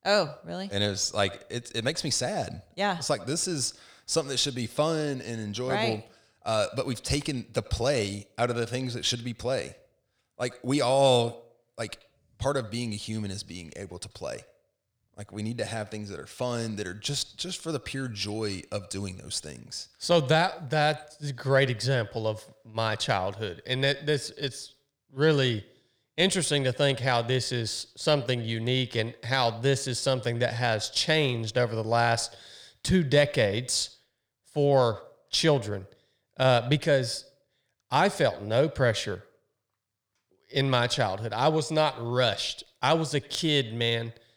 Oh really? And it was like, it, it makes me sad. Yeah. It's like, this is something that should be fun and enjoyable. Right. Uh, but we've taken the play out of the things that should be play like we all like part of being a human is being able to play like we need to have things that are fun that are just just for the pure joy of doing those things so that that's a great example of my childhood and that this it's really interesting to think how this is something unique and how this is something that has changed over the last two decades for children uh, because i felt no pressure in my childhood I was not rushed. I was a kid, man.